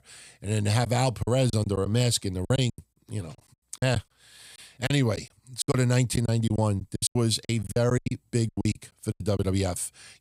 and then to have Al Perez under a mask in the ring, you know, eh. Anyway, let's go to 1991. This was a very big week for the WWF.